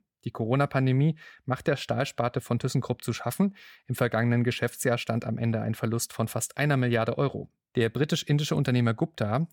Die Corona-Pandemie macht der Stahlsparte von ThyssenKrupp zu schaffen. Im vergangenen Geschäftsjahr stand am Ende ein Verlust von fast einer Milliarde Euro. Der britisch-indische Unternehmer Gupta